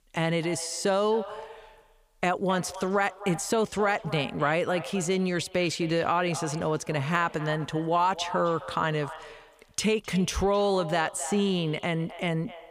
and it is so at once threat. It's so threatening, right? Like he's in your space. You, the audience, doesn't know what's going to happen. Then to watch her kind of take control of that scene, and and